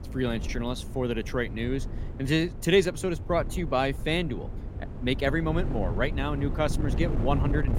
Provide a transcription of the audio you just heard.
freelance journalist for the Detroit News. And today's episode is brought to you by FanDuel. Make every moment more. Right now, new customers get